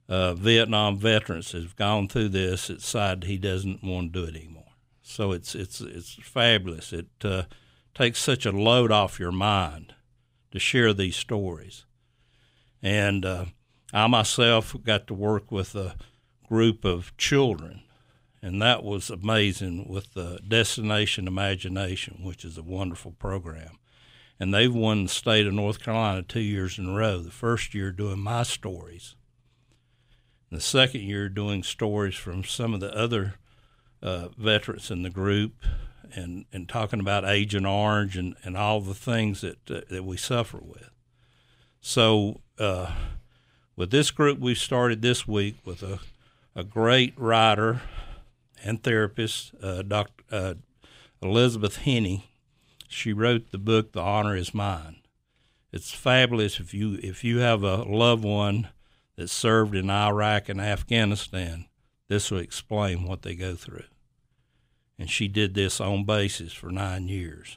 uh, Vietnam veterans have gone through this. It's sad he doesn't want to do it anymore. So it's it's it's fabulous. It uh, takes such a load off your mind to share these stories. And uh, I myself got to work with a group of children, and that was amazing. With the uh, Destination Imagination, which is a wonderful program, and they've won the state of North Carolina two years in a row. The first year doing my stories. The second year, doing stories from some of the other uh, veterans in the group, and and talking about age and orange and all the things that uh, that we suffer with. So uh, with this group, we started this week with a, a great writer and therapist, uh, Dr. Uh, Elizabeth Henney. She wrote the book "The Honor Is Mine." It's fabulous. If you if you have a loved one. That served in Iraq and Afghanistan, this will explain what they go through. And she did this on basis for nine years